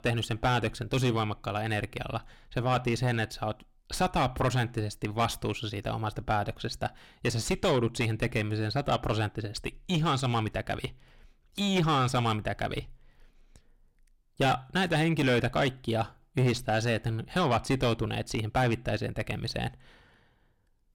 tehnyt sen päätöksen tosi voimakkaalla energialla. Se vaatii sen, että sä oot sataprosenttisesti vastuussa siitä omasta päätöksestä, ja sä sitoudut siihen tekemiseen sataprosenttisesti ihan sama mitä kävi. Ihan sama mitä kävi. Ja näitä henkilöitä kaikkia yhdistää se, että he ovat sitoutuneet siihen päivittäiseen tekemiseen.